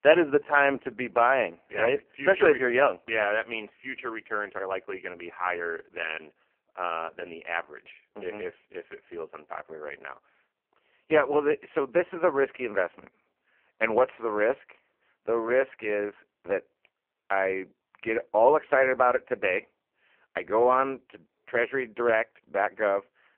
that is the time to be buying yeah, right f- especially re- if you're young yeah that means future returns are likely going to be higher than uh, than the average mm-hmm. if if it feels unpopular right now yeah well the, so this is a risky investment and what's the risk the risk is that I get all excited about it today I go on to treasurydirect.gov